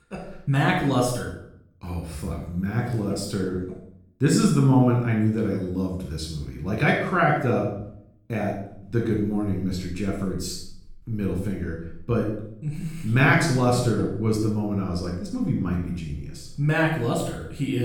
Mac Luster. Oh, fuck. Mac Luster. this is the moment I knew that I loved this movie. Like, I cracked up at the good morning, Mr. Jeffords middle finger. But Max Luster was the moment I was like, this movie might be genius. Mac Luster. He